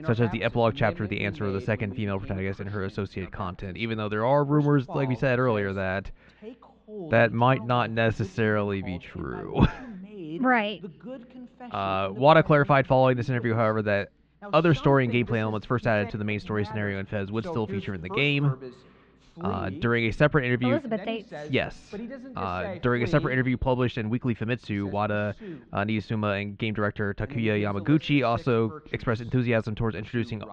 such as the epilogue chapter, the answer of the second female protagonist and her associated content, even though there are rumors, like we said earlier, that that might not necessarily be true. Right. Uh, Wada clarified following this interview, however, that other story and gameplay elements first added to the main story scenario in Fez would still feature in the game. Uh, during a separate interview, Elizabeth dates. Yes, uh, during a separate interview published in Weekly Famitsu, Wada, uh, Niyasuma and game director Takuya Yamaguchi also expressed enthusiasm towards introducing